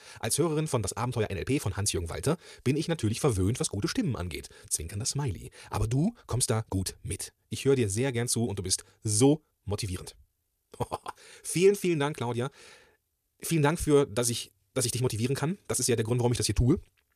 Als Hörerin von Das Abenteuer NLP von Hans-Jürgen Walter bin ich natürlich verwöhnt, was gute Stimmen angeht. das Smiley. Aber du kommst da gut mit. Ich höre dir sehr gern zu und du bist so motivierend. vielen, vielen Dank, Claudia. Vielen Dank, für, dass, ich, dass ich dich motivieren kann. Das ist ja der Grund, warum ich das hier tue.